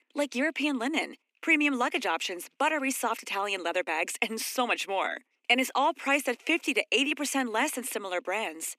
like European linen, premium luggage options, buttery soft Italian leather bags, and so much more. And it's all priced at 50 to 80% less than similar brands.